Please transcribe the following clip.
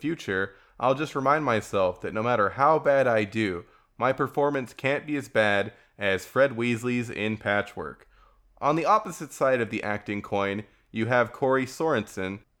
i'll just remind myself that no matter how bad i do my performance can't be as bad as fred weasley's in patchwork. on the opposite side of the acting coin you have corey sorensen